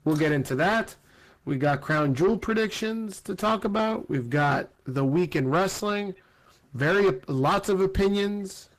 We'll get into that. We got Crown Jewel predictions to talk about. We've got the week in wrestling. Very lots of opinions